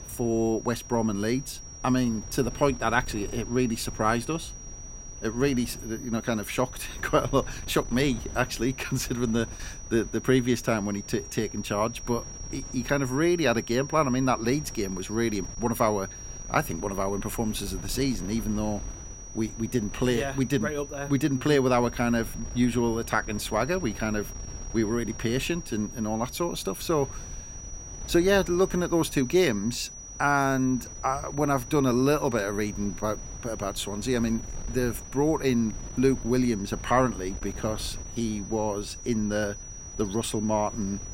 for west brom and leeds i mean to the point that actually it really surprised us it really you know, kind of shocked quite a lot. Shocked me, actually, considering the the, the previous time when he would t- taken charge. But he, he kind of really had a game plan. I mean, that Leeds game was really one of our I think one of our performances of the season, even though we, we didn't play yeah, we didn't right we didn't play with our kind of usual attack and swagger. We kind of we were really patient and, and all that sort of stuff. So so yeah, looking at those two games and I, when I've done a little bit of reading about about Swansea. I mean, they've brought in Luke Williams apparently because he was in the the Russell Martin